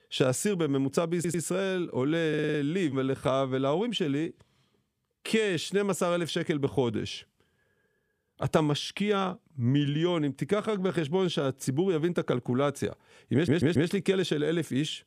שהסיר בממוצע בישראל עולה לי ולך ולהורים שלי כ-12 אלף שקל בחודש. אתה משקיע מיליון, אם תיקח רק בחשבון שהציבור יבין את הקלקולציה. אם יש לי כאלה של אלף איש,